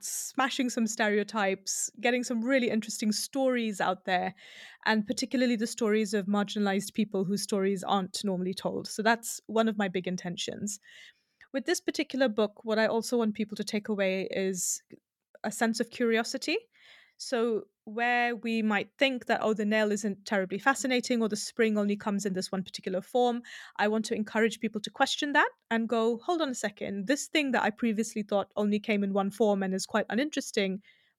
smashing some stereotypes getting some really interesting stories out there and particularly the stories of marginalized people whose stories aren't normally told so that's one of my big intentions with this particular book what i also want people to take away is a sense of curiosity so where we might think that, oh, the nail isn't terribly fascinating or the spring only comes in this one particular form. I want to encourage people to question that and go, hold on a second, this thing that I previously thought only came in one form and is quite uninteresting